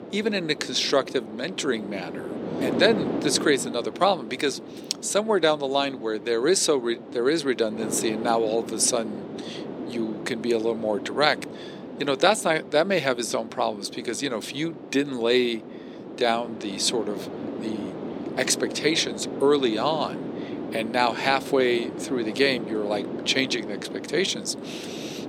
even in a constructive mentoring manner and then this creates another problem because somewhere down the line where there is so re- there is redundancy and now all of a sudden you can be a little more direct you know that's not that may have its own problems because you know if you didn't lay down the sort of the expectations early on and now halfway through the game you're like changing the expectations